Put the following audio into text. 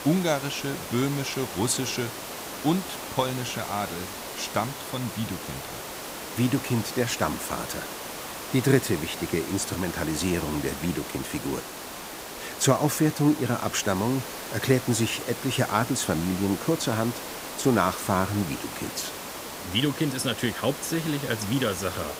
Ungarische, Böhmische, Russische und polnische Adel stammt von Widukind ab. Widukind der Stammvater. Die dritte wichtige Instrumentalisierung der Widukind-Figur. Zur Aufwertung ihrer Abstammung erklärten sich etliche Adelsfamilien kurzerhand zu Nachfahren Widukinds. Widukind ist natürlich hauptsächlich als Widersacher